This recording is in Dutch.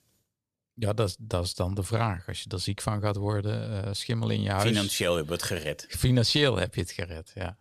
Ja, dat, dat is dan de vraag. Als je er ziek van gaat worden, uh, schimmel in je huis. Financieel hebben we het gered. Financieel heb je het gered, ja.